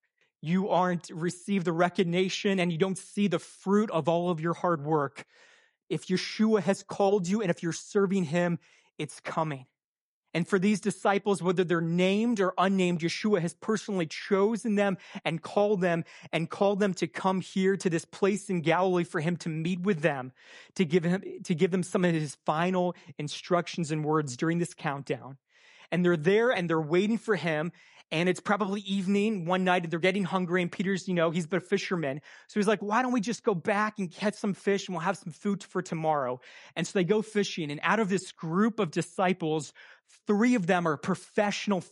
you aren't received the recognition and you don't see the fruit of all of your hard work, if Yeshua has called you and if you're serving him, it's coming and for these disciples whether they're named or unnamed yeshua has personally chosen them and called them and called them to come here to this place in Galilee for him to meet with them to give him to give them some of his final instructions and words during this countdown and they're there and they're waiting for him and it's probably evening one night and they're getting hungry and peter's you know he's a fisherman so he's like why don't we just go back and catch some fish and we'll have some food for tomorrow and so they go fishing and out of this group of disciples three of them are professional